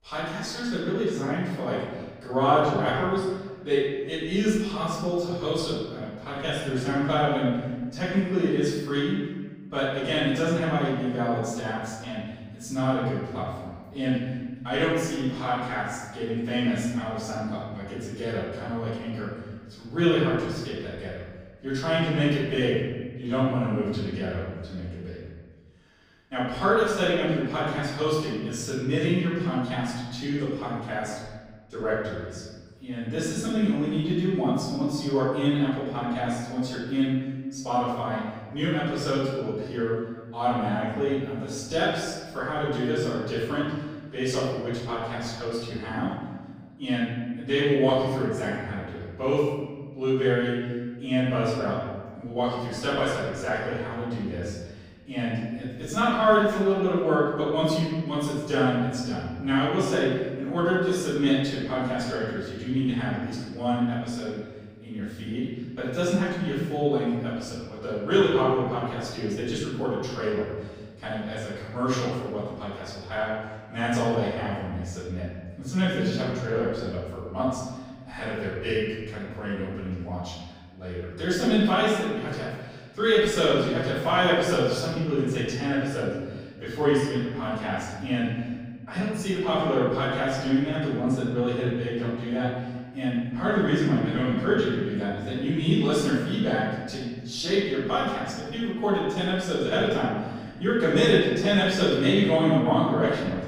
podcasters. They're really designed for like garage rappers. They it is possible to host a, a podcast through SoundCloud and technically it is free, but again, it doesn't have IEB valid stats and it's not a good platform and I don't see podcasts getting famous out of SoundCloud. Like it's a ghetto, kind of like Anchor. It's really hard to escape that ghetto. If you're trying to make it big, you don't want to move to the ghetto to make it big. Now, part of setting up your podcast hosting is submitting your podcast to the podcast directories. And this is something you only need to do once. Once you are in Apple Podcasts, once you're in Spotify, new episodes will appear automatically. Uh, the steps for how to do this are different. Based off of which podcast host you have, and they will walk you through exactly how to do it. Both Blueberry and Buzzsprout will walk you through step by step exactly how to do this. And it, it's not hard; it's a little bit of work, but once you once it's done, it's done. Now, I will say, in order to submit to podcast directories, you do need to have at least one episode. In your feed, but it doesn't have to be a full length episode. What the really popular podcasts do is they just record a trailer kind of as a commercial for what the podcast will have. And that's all they have when they submit. And sometimes they just have a trailer episode up for months ahead of their big kind of grand opening launch later. There's some advice that you have to have three episodes, you have to have five episodes, or some people even say 10 episodes before you submit your podcast. And I don't see the popular podcasts doing that. The ones that really hit it big don't do that. And part of the reason why I don't encourage you to do that is that you need listener feedback to shape your podcast. If you've recorded 10 episodes ahead of time, you're committed to 10 episodes maybe going in the wrong direction or with